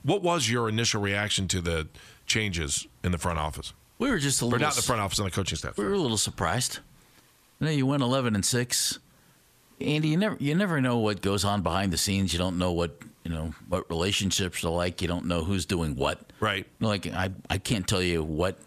what was your initial reaction to the changes in the front office we were just a or little we're not su- the front office on the coaching staff first. we were a little surprised you, know, you went 11 and 6 andy you never you never know what goes on behind the scenes you don't know what you know what relationships are like you don't know who's doing what right like i, I can't tell you what